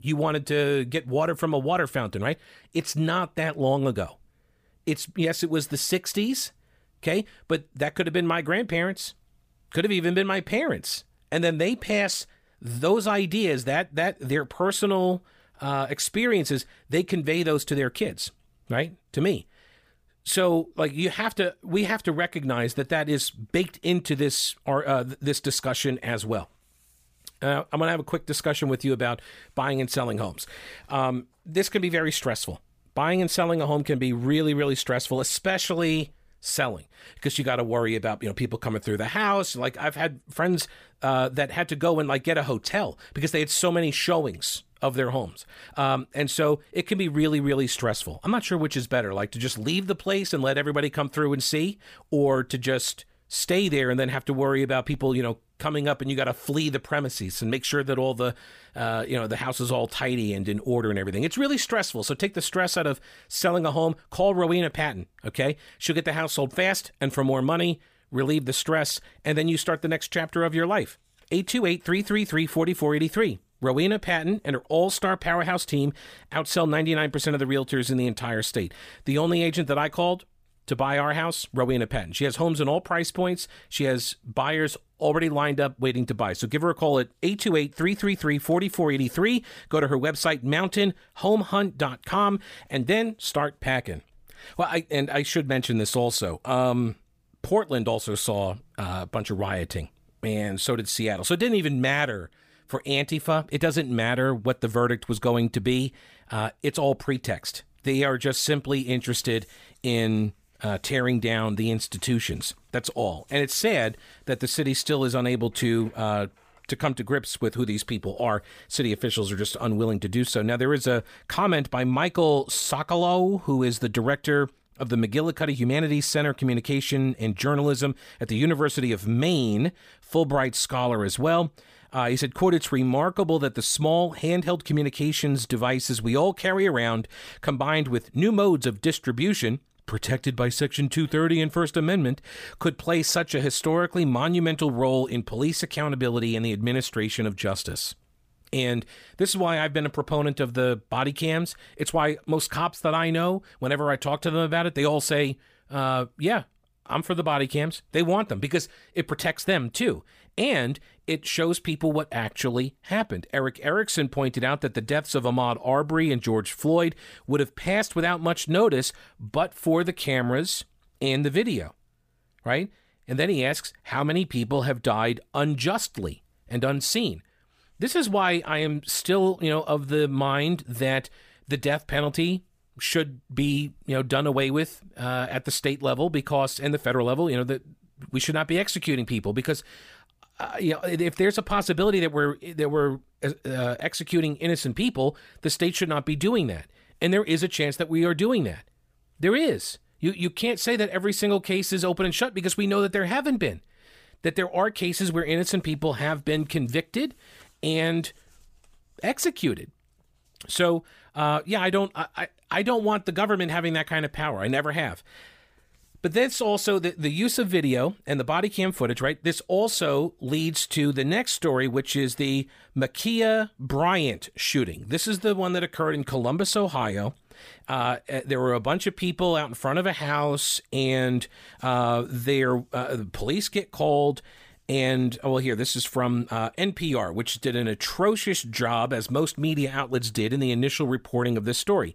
you wanted to get water from a water fountain right it's not that long ago it's yes it was the 60s Okay, but that could have been my grandparents, could have even been my parents, and then they pass those ideas that that their personal uh, experiences they convey those to their kids, right? To me, so like you have to we have to recognize that that is baked into this uh, this discussion as well. Uh, I'm gonna have a quick discussion with you about buying and selling homes. Um, this can be very stressful. Buying and selling a home can be really really stressful, especially selling because you got to worry about you know people coming through the house like i've had friends uh, that had to go and like get a hotel because they had so many showings of their homes um, and so it can be really really stressful i'm not sure which is better like to just leave the place and let everybody come through and see or to just stay there and then have to worry about people, you know, coming up and you got to flee the premises and make sure that all the, uh, you know, the house is all tidy and in order and everything. It's really stressful. So take the stress out of selling a home, call Rowena Patton. Okay. She'll get the house sold fast and for more money, relieve the stress. And then you start the next chapter of your life. 828-333-4483. Rowena Patton and her all-star powerhouse team outsell 99% of the realtors in the entire state. The only agent that I called, to buy our house, Rowena Patton. She has homes in all price points. She has buyers already lined up waiting to buy. So give her a call at 828 333 4483. Go to her website, mountainhomehunt.com, and then start packing. Well, I, and I should mention this also um, Portland also saw uh, a bunch of rioting, and so did Seattle. So it didn't even matter for Antifa. It doesn't matter what the verdict was going to be. Uh, it's all pretext. They are just simply interested in. Uh, tearing down the institutions that's all and it's sad that the city still is unable to uh, to come to grips with who these people are city officials are just unwilling to do so now there is a comment by michael Sokolow, who is the director of the mcgillicutta humanities center communication and journalism at the university of maine fulbright scholar as well uh, he said quote it's remarkable that the small handheld communications devices we all carry around combined with new modes of distribution Protected by Section 230 and First Amendment, could play such a historically monumental role in police accountability and the administration of justice. And this is why I've been a proponent of the body cams. It's why most cops that I know, whenever I talk to them about it, they all say, uh, Yeah, I'm for the body cams. They want them because it protects them too. And it shows people what actually happened. Eric Erickson pointed out that the deaths of Ahmaud Arbery and George Floyd would have passed without much notice, but for the cameras and the video, right? And then he asks, "How many people have died unjustly and unseen?" This is why I am still, you know, of the mind that the death penalty should be, you know, done away with uh, at the state level, because and the federal level, you know, that we should not be executing people because. Uh, you know, if there's a possibility that we're that we're uh, executing innocent people, the state should not be doing that. And there is a chance that we are doing that. There is. You you can't say that every single case is open and shut because we know that there haven't been that there are cases where innocent people have been convicted and executed. So uh, yeah, I don't I, I don't want the government having that kind of power. I never have. But that's also the, the use of video and the body cam footage, right? This also leads to the next story, which is the Makia Bryant shooting. This is the one that occurred in Columbus, Ohio. Uh, there were a bunch of people out in front of a house, and uh, uh, the police get called. And, oh, well, here, this is from uh, NPR, which did an atrocious job, as most media outlets did, in the initial reporting of this story.